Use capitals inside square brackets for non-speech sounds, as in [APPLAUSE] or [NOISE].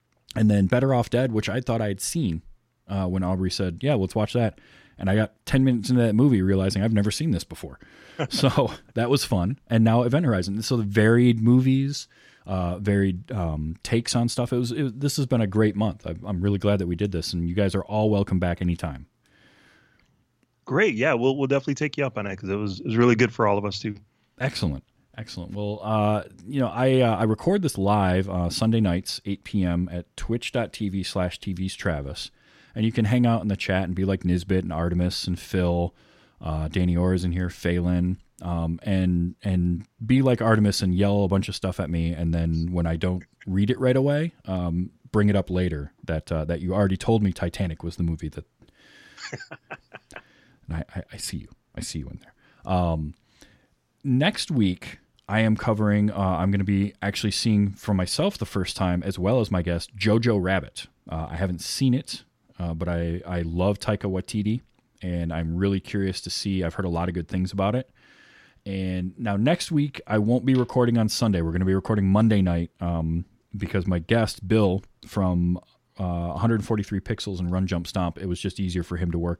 and then better off dead which i thought i had seen uh, when aubrey said yeah let's watch that and i got 10 minutes into that movie realizing i've never seen this before [LAUGHS] so that was fun and now event horizon so the varied movies uh, varied um, takes on stuff it was, it, this has been a great month I've, i'm really glad that we did this and you guys are all welcome back anytime great yeah we'll, we'll definitely take you up on it because it was, it was really good for all of us too excellent excellent well uh, you know i uh, I record this live uh, sunday nights 8 p.m at twitch.tv slash tvs travis and you can hang out in the chat and be like Nisbet and artemis and phil uh, danny Orr is in here phelan um, and and be like artemis and yell a bunch of stuff at me and then when i don't read it right away um, bring it up later that, uh, that you already told me titanic was the movie that [LAUGHS] And I, I, I see you. I see you in there. Um, next week, I am covering, uh, I'm going to be actually seeing for myself the first time, as well as my guest, Jojo Rabbit. Uh, I haven't seen it, uh, but I, I love Taika Waititi. And I'm really curious to see. I've heard a lot of good things about it. And now next week, I won't be recording on Sunday. We're going to be recording Monday night um, because my guest, Bill, from... Uh, 143 pixels and run, jump, stomp. It was just easier for him to